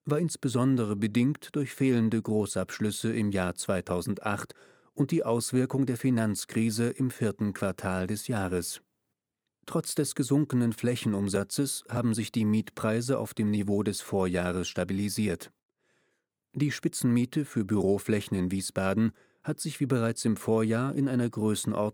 war insbesondere bedingt durch fehlende Großabschlüsse im Jahr 2008. Und die Auswirkung der Finanzkrise im vierten Quartal des Jahres. Trotz des gesunkenen Flächenumsatzes haben sich die Mietpreise auf dem Niveau des Vorjahres stabilisiert. Die Spitzenmiete für Büroflächen in Wiesbaden hat sich wie bereits im Vorjahr in einer